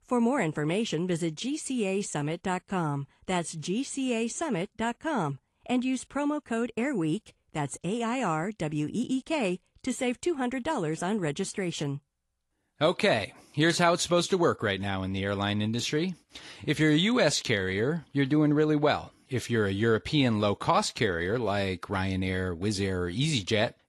For more information, visit gcasummit.com. That's gcasummit.com. And use promo code AIRWEEK, that's A-I-R-W-E-E-K, to save $200 on registration. Okay, here's how it's supposed to work right now in the airline industry. If you're a US carrier, you're doing really well. If you're a European low cost carrier like Ryanair, Wizz Air, or EasyJet,